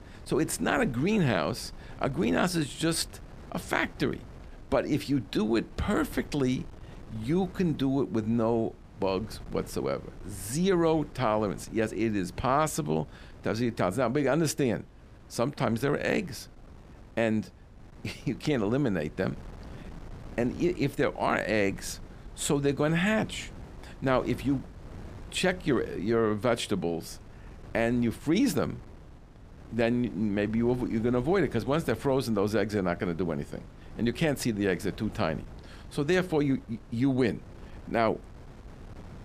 So it's not a greenhouse. A greenhouse is just a factory. But if you do it perfectly, you can do it with no bugs whatsoever, zero tolerance. Yes, it is possible. Now, but understand, sometimes there are eggs, and you can't eliminate them. And if there are eggs, so they're going to hatch. Now, if you check your, your vegetables, and you freeze them then maybe you're going to avoid it. Because once they're frozen, those eggs are not going to do anything. And you can't see the eggs, they're too tiny. So therefore, you, you win. Now,